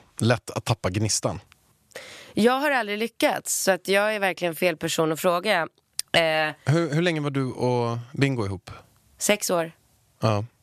Lätt att tappa gnistan. Jag har aldrig lyckats, så att jag är verkligen fel person att fråga. Uh, hur, hur länge var du och Bingo ihop? Sex år. Ja. Uh.